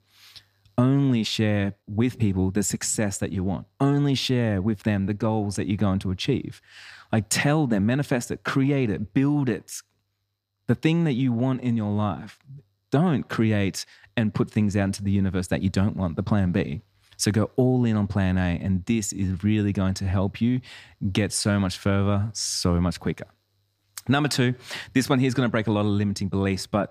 Only share with people the success that you want. Only share with them the goals that you're going to achieve. Like, tell them, manifest it, create it, build it. The thing that you want in your life. Don't create. And put things out into the universe that you don't want the plan B. So go all in on plan A, and this is really going to help you get so much further, so much quicker. Number two, this one here is going to break a lot of limiting beliefs, but